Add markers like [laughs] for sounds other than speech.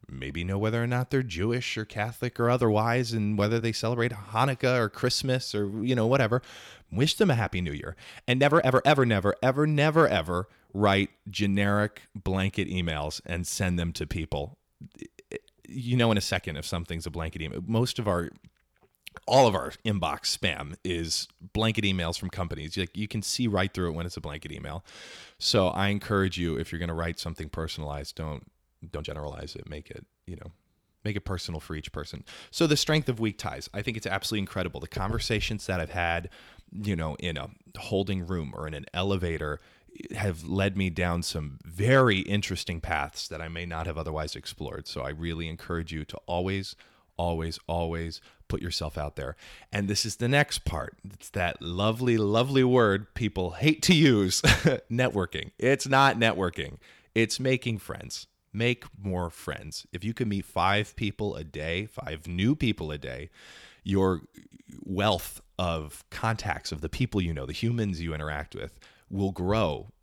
maybe know whether or not they're jewish or catholic or otherwise and whether they celebrate hanukkah or christmas or you know whatever wish them a happy new year and never ever ever never ever never ever write generic blanket emails and send them to people you know in a second if something's a blanket email most of our all of our inbox spam is blanket emails from companies like you can see right through it when it's a blanket email so i encourage you if you're going to write something personalized don't don't generalize it make it you know Make it personal for each person. So, the strength of weak ties. I think it's absolutely incredible. The conversations that I've had, you know, in a holding room or in an elevator have led me down some very interesting paths that I may not have otherwise explored. So, I really encourage you to always, always, always put yourself out there. And this is the next part. It's that lovely, lovely word people hate to use [laughs] networking. It's not networking, it's making friends make more friends if you can meet five people a day, five new people a day, your wealth of contacts of the people you know the humans you interact with will grow